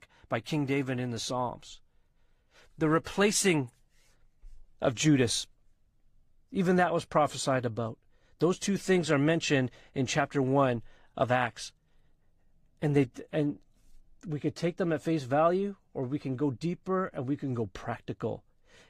by King David in the Psalms. The replacing of Judas, even that was prophesied about. Those two things are mentioned in chapter one of Acts. And, they, and we could take them at face value, or we can go deeper and we can go practical.